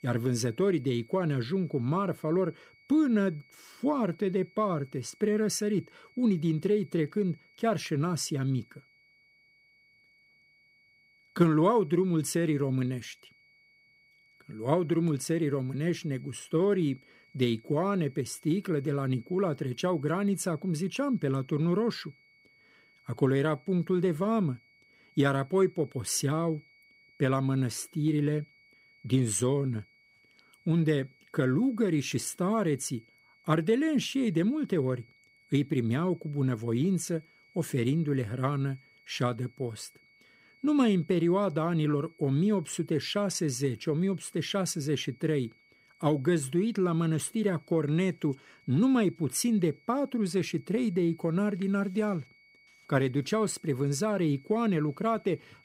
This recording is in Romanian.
iar vânzătorii de icoane ajung cu marfa lor până foarte departe, spre răsărit, unii dintre ei trecând chiar și în Asia Mică. Când luau drumul țării românești Când luau drumul țării românești, negustorii de icoane pe sticlă de la Nicula treceau granița, cum ziceam, pe la turnul roșu. Acolo era punctul de vamă, iar apoi poposeau pe la mănăstirile din zonă, unde călugării și stareții, ardeleni și ei de multe ori, îi primeau cu bunăvoință, oferindu-le hrană și adăpost. Numai în perioada anilor 1860-1863 au găzduit la mănăstirea Cornetu numai puțin de 43 de iconari din Ardeal care duceau spre vânzare icoane lucrate